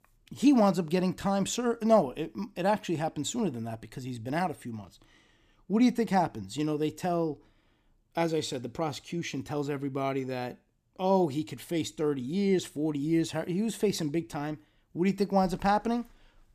He winds up getting time served. No, it, it actually happened sooner than that because he's been out a few months. What do you think happens? You know, they tell, as I said, the prosecution tells everybody that, oh, he could face thirty years, forty years. He was facing big time. What do you think winds up happening?